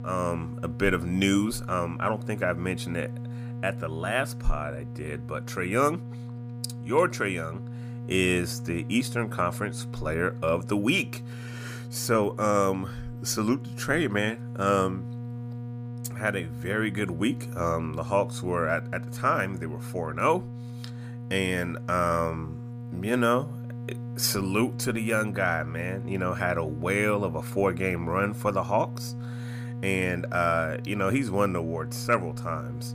um, a bit of news. Um, I don't think I've mentioned it at the last pod I did, but Trey Young, your Trey Young, is the Eastern Conference Player of the Week. So, um, salute to Trey, man. Um, had a very good week. Um, the Hawks were at, at the time, they were 4 0. And, um, you know salute to the young guy man you know had a whale of a four game run for the hawks and uh you know he's won the award several times